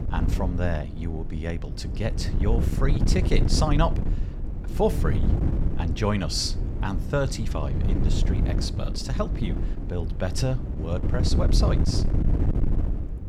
and from there, you will be able to get your free ticket. Sign up for free and join us and 35 industry experts to help you build better WordPress websites.